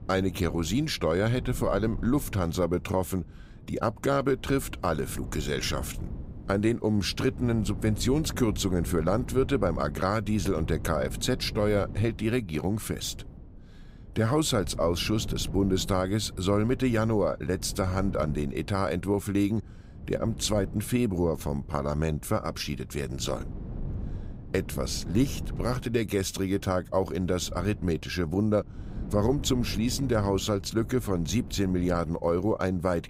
Eine Kerosinsteuer hätte vor allem Lufthansa betroffen, die Abgabe trifft alle Fluggesellschaften. An den umstrittenen Subventionskürzungen für Landwirte beim Agrardiesel und der Kfz-Steuer hält die Regierung fest. Der Haushaltsausschuss des Bundestages soll Mitte Januar letzte Hand an den Etatentwurf legen, der am 2. Februar vom Parlament verabschiedet werden soll. Etwas Licht brachte der gestrige Tag auch in das arithmetische Wunder, warum zum Schließen der Haushaltslücke von 17 Milliarden Euro ein weit